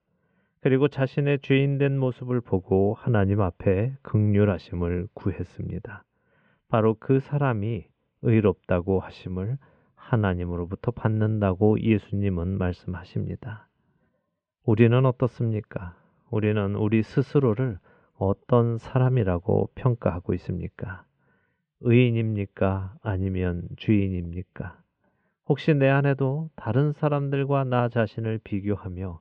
그리고 자신의 죄인 된 모습을 보고 하나님 앞에 극률하심을 구했습니다. 바로 그 사람이 의롭다고 하심을 하나님으로부터 받는다고 예수님은 말씀하십니다. 우리는 어떻습니까? 우리는 우리 스스로를 어떤 사람이라고 평가하고 있습니까? 의인입니까? 아니면 주인입니까? 혹시 내 안에도 다른 사람들과 나 자신을 비교하며